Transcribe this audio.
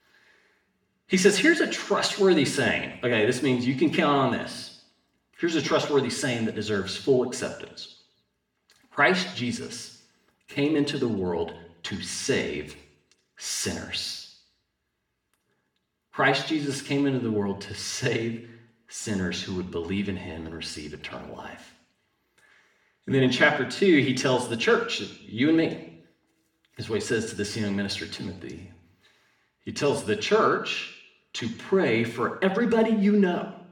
He says, "Here's a trustworthy saying." Okay, this means you can count on this. "Here's a trustworthy saying that deserves full acceptance." Christ Jesus came into the world to save sinners. Christ Jesus came into the world to save Sinners who would believe in him and receive eternal life. And then in chapter two, he tells the church, you and me, is what he says to this young minister, Timothy. He tells the church to pray for everybody you know